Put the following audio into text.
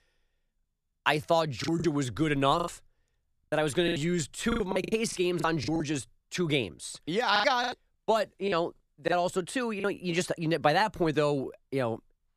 i thought georgia was good enough that i was going to use two of my case games on georgia's two games yeah i got it but you know that also too you know you just you know, by that point though you know